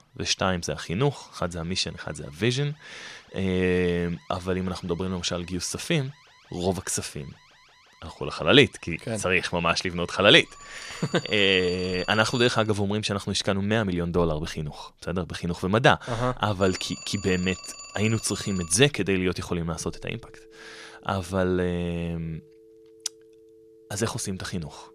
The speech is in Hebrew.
ושתיים זה החינוך, אחד זה המישן, אחד זה הוויז'ן. אבל אם אנחנו מדברים למשל על גיוס כספים, רוב הכספים הלכו לחללית, כי כן. צריך ממש לבנות חללית. אנחנו דרך אגב אומרים שאנחנו השקענו 100 מיליון דולר בחינוך, בסדר? בחינוך ומדע. Uh-huh. אבל כי, כי באמת היינו צריכים את זה כדי להיות יכולים לעשות את האימפקט. אבל... אז איך עושים את החינוך?